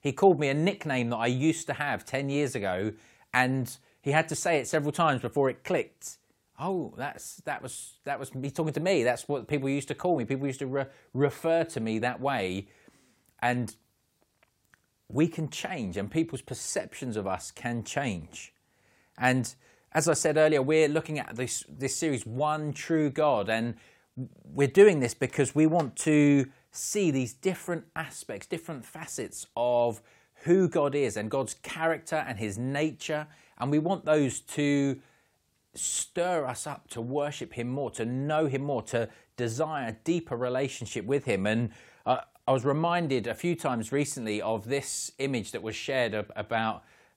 he called me a nickname that I used to have ten years ago, and he had to say it several times before it clicked. Oh, that's that was that was me talking to me. That's what people used to call me. People used to re- refer to me that way, and we can change, and people's perceptions of us can change, and. As I said earlier, we're looking at this this series, One True God, and we're doing this because we want to see these different aspects, different facets of who God is, and God's character and His nature, and we want those to stir us up to worship Him more, to know Him more, to desire a deeper relationship with Him. And uh, I was reminded a few times recently of this image that was shared about